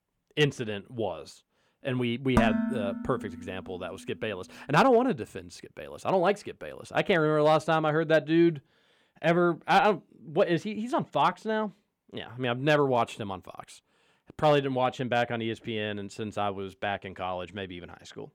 incident was and we, we had the perfect example of that was Skip Bayless and I don't want to defend Skip Bayless. I don't like Skip Bayless. I can't remember the last time I heard that dude ever I, I don't, what is he he's on Fox now? Yeah, I mean I've never watched him on Fox probably didn't watch him back on espn and since i was back in college maybe even high school